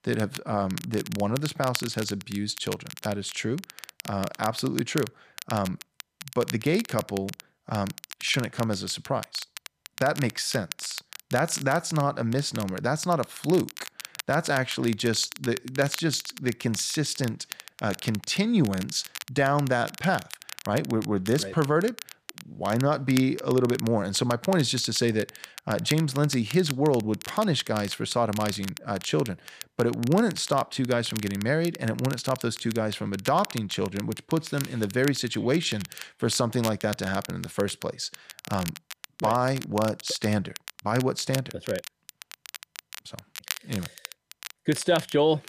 that have um, that one of the spouses has abused children. That is true, uh, absolutely true. Um, but the gay couple um, shouldn't come as a surprise. That makes sense. That's that's not a misnomer. That's not a fluke. That's actually just the that's just the consistent. Uh, continuance down that path right were, were this right. perverted why not be a little bit more and so my point is just to say that uh, james lindsay his world would punish guys for sodomizing uh, children but it wouldn't stop two guys from getting married and it wouldn't stop those two guys from adopting children which puts them in the very situation for something like that to happen in the first place um, by right. what standard by what standard that's right so anyway Good stuff, Joel.